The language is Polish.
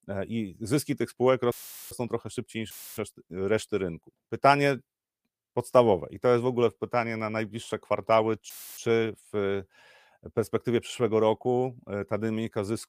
I zyski tych spółek rosną trochę szybciej niż reszty rynku. Pytanie podstawowe, i to jest w ogóle pytanie na najbliższe kwartały, czy w w perspektywie przyszłego roku ta dynamika